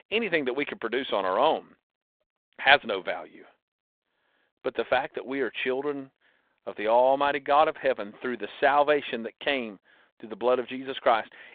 Anything that we can produce on our own has no value. But the fact that we are children of the Almighty God of heaven through the salvation that came. Through the blood of Jesus Christ.